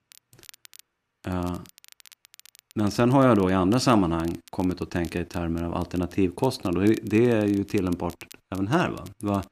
Men sen har jag då i andra sammanhang kommit att tänka i termer av alternativkostnad. Och det är ju part även här va? va?